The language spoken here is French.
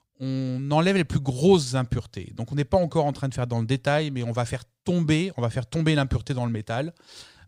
on enlève les plus grosses impuretés. Donc, on n'est pas encore en train de faire dans le détail, mais on va faire tomber, on va faire tomber l'impureté dans le métal